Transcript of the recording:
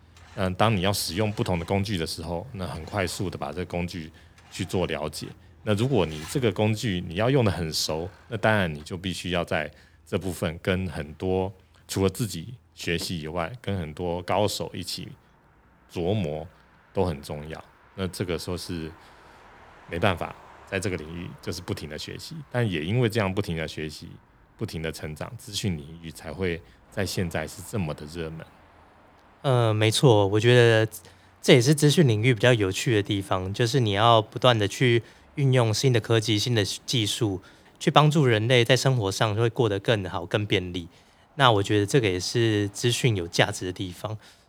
，嗯、呃，当你要使用不同的工具的时候，那很快速的把这个工具去做了解。那如果你这个工具你要用的很熟，那当然你就必须要在这部分跟很多。除了自己学习以外，跟很多高手一起琢磨都很重要。那这个说是没办法，在这个领域就是不停的学习，但也因为这样不停的学习、不停的成长，资讯领域才会在现在是这么的热门。嗯、呃，没错，我觉得这也是资讯领域比较有趣的地方，就是你要不断的去运用新的科技、新的技术，去帮助人类在生活上会过得更好、更便利。那我觉得这个也是资讯有价值的地方